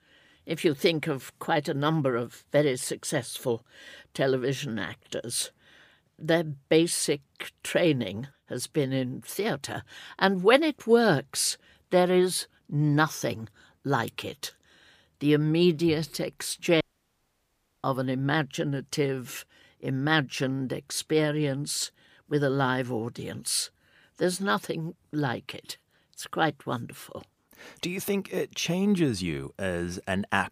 If you think of quite a number of very successful television actors, their basic training, has been in theatre. And when it works, there is nothing like it. The immediate exchange of an imaginative, imagined experience with a live audience. There's nothing like it. It's quite wonderful. Do you think it changes you as an